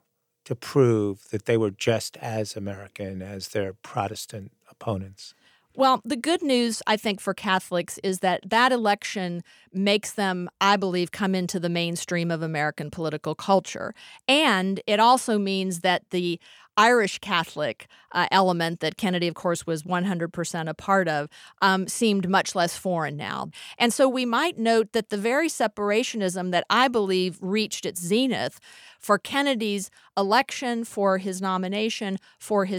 to prove that they were just as American as their Protestant opponents? Well, the good news, I think, for Catholics is that that election makes them, I believe, come into the mainstream of American political culture. And it also means that the Irish Catholic uh, element that Kennedy, of course, was 100% a part of, um, seemed much less foreign now. And so we might note that the very separationism that I believe reached its zenith for Kennedy's. Election, for his nomination, for